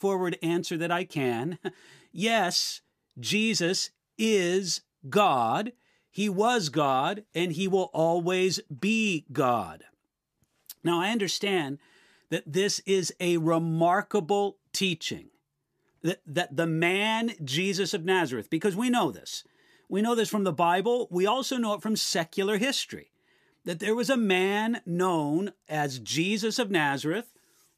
answer that i can yes jesus is god he was god and he will always be god now i understand that this is a remarkable teaching. That, that the man Jesus of Nazareth, because we know this, we know this from the Bible, we also know it from secular history, that there was a man known as Jesus of Nazareth